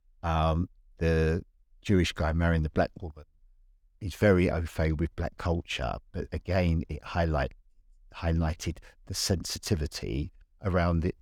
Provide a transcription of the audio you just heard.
um the Jewish guy marrying the black woman it's very au okay fait with black culture but again it highlight, highlighted the sensitivity around it,